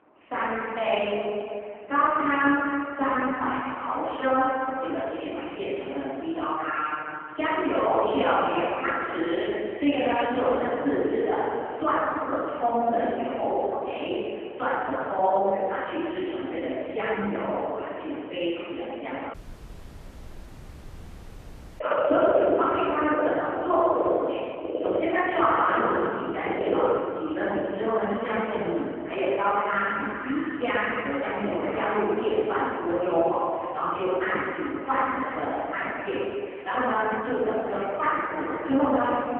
三杯，高汤三百毫升啊，这个可以去买现成的鸡高汤。香油需要两汤匙，这个呢是我们自制的蒜和葱的油，OK，蒜和葱拿去制成这个香油，哇，就非常非常香了哈。啊，烹煮方面呢怎么做？OK。首先呢，就要把米洗干净哦。洗了米之后呢，就将这个米、还有高汤以及姜和香油加入电饭锅中哦，然后就按煮饭的那个按键，然后呢，就等这个饭滚了之后呢